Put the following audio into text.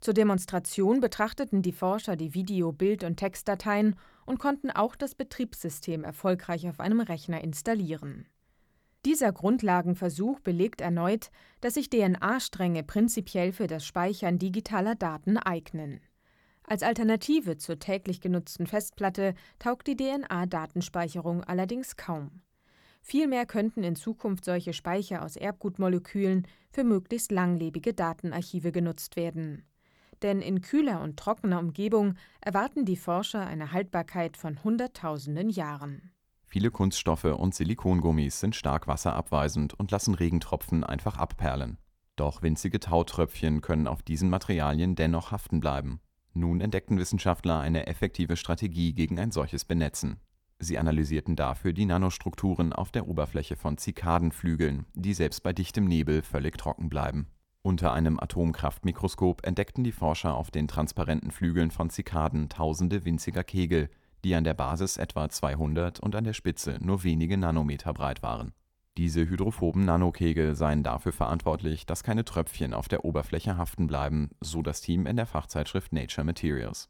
Zur Demonstration betrachteten die Forscher die Video-, Bild- und Textdateien und konnten auch das Betriebssystem erfolgreich auf einem Rechner installieren. Dieser Grundlagenversuch belegt erneut, dass sich DNA-Stränge prinzipiell für das Speichern digitaler Daten eignen. Als Alternative zur täglich genutzten Festplatte taugt die DNA-Datenspeicherung allerdings kaum. Vielmehr könnten in Zukunft solche Speicher aus Erbgutmolekülen für möglichst langlebige Datenarchive genutzt werden. Denn in kühler und trockener Umgebung erwarten die Forscher eine Haltbarkeit von Hunderttausenden Jahren. Viele Kunststoffe und Silikongummis sind stark wasserabweisend und lassen Regentropfen einfach abperlen. Doch winzige Tautröpfchen können auf diesen Materialien dennoch haften bleiben. Nun entdeckten Wissenschaftler eine effektive Strategie gegen ein solches Benetzen. Sie analysierten dafür die Nanostrukturen auf der Oberfläche von Zikadenflügeln, die selbst bei dichtem Nebel völlig trocken bleiben. Unter einem Atomkraftmikroskop entdeckten die Forscher auf den transparenten Flügeln von Zikaden tausende winziger Kegel, die an der Basis etwa 200 und an der Spitze nur wenige Nanometer breit waren. Diese hydrophoben Nanokegel seien dafür verantwortlich, dass keine Tröpfchen auf der Oberfläche haften bleiben, so das Team in der Fachzeitschrift Nature Materials.